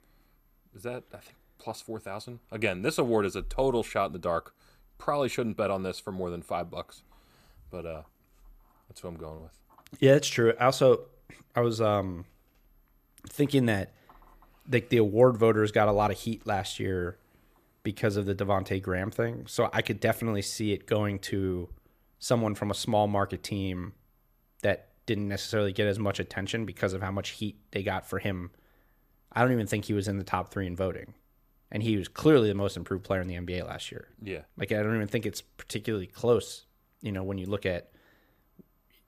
is that i think plus 4000 again this award is a total shot in the dark probably shouldn't bet on this for more than five bucks but uh, that's what I'm going with. Yeah, that's true. Also, I was um thinking that like the, the award voters got a lot of heat last year because of the Devonte Graham thing. So I could definitely see it going to someone from a small market team that didn't necessarily get as much attention because of how much heat they got for him. I don't even think he was in the top three in voting, and he was clearly the most improved player in the NBA last year. Yeah, like I don't even think it's particularly close. You know when you look at